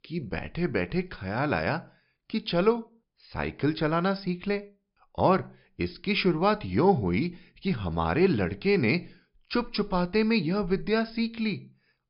कि बैठे बैठे ख्याल आया कि चलो साइकिल चलाना सीख ले और इसकी शुरुआत यो हुई कि हमारे लड़के ने चुप चुपाते में यह विद्या सीख ली